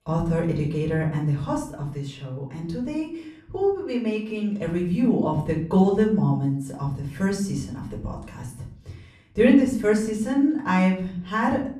author, educator, and the host of this show. And today, we will be making a review of the golden moments of the first season of the podcast. During this first season, I've had